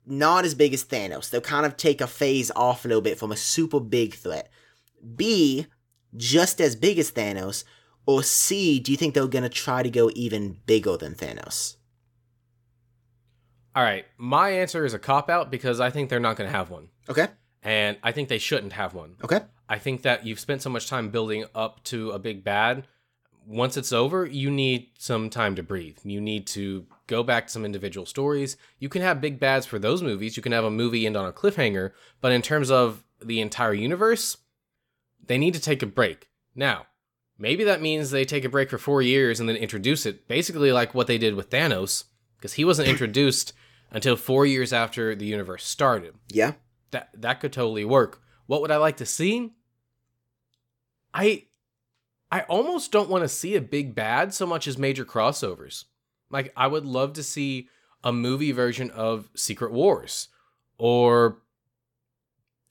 not as big as Thanos, they'll kind of take a phase off a little bit from a super big threat. B, just as big as Thanos, or C, do you think they're gonna try to go even bigger than Thanos? All right, my answer is a cop out because I think they're not gonna have one, okay, and I think they shouldn't have one, okay. I think that you've spent so much time building up to a big bad. Once it's over, you need some time to breathe. You need to go back to some individual stories. You can have big bads for those movies. You can have a movie end on a cliffhanger. But in terms of the entire universe, they need to take a break. Now, maybe that means they take a break for four years and then introduce it, basically like what they did with Thanos, because he wasn't introduced until four years after the universe started. Yeah, that that could totally work. What would I like to see? I. I almost don't want to see a big bad so much as major crossovers. Like, I would love to see a movie version of Secret Wars. Or